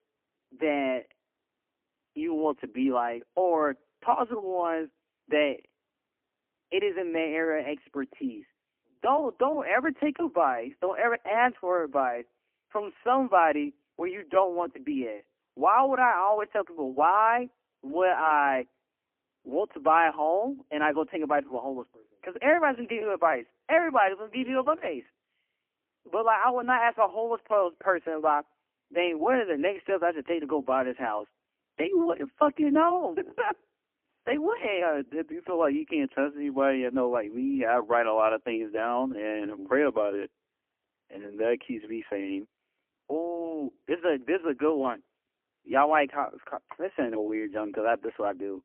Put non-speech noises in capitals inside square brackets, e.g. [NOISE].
that you want to be like, or talk to the ones that it is in their area of expertise. Don't don't ever take advice. Don't ever ask for advice from somebody where you don't want to be at. Why would I always tell people? Why would I want to buy a home and I go take advice from a homeless person? Because everybody's gonna give you advice. Everybody's gonna give you a advice. But like I would not ask a homeless person about, dang, what are the next steps I should take to go buy this house? They wouldn't fucking know. [LAUGHS] Hey, what? Hey, uh if you feel like you can't trust anybody, I know like me, I write a lot of things down and pray about it, and then that keeps me sane. Oh, this is a this is a good one. Y'all like this? Ain't no weird jump because that's what I do.